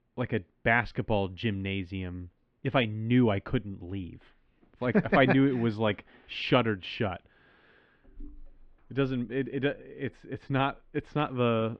like a basketball gymnasium if I knew I couldn't leave. Like if I knew it was like shuttered shut. It doesn't it, it it's it's not it's not